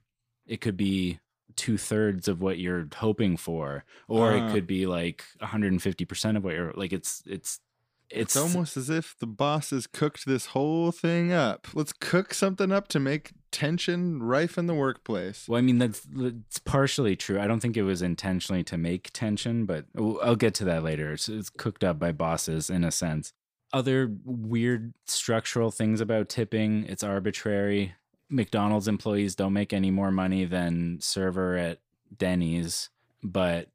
it could be two thirds of what you're hoping for, or uh, it could be like hundred and fifty percent of what you're like it's it's it's, it's almost th- as if the boss has cooked this whole thing up. Let's cook something up to make. Tension rife in the workplace. Well, I mean, that's it's partially true. I don't think it was intentionally to make tension, but I'll get to that later. It's, it's cooked up by bosses in a sense. Other weird structural things about tipping: it's arbitrary. McDonald's employees don't make any more money than server at Denny's, but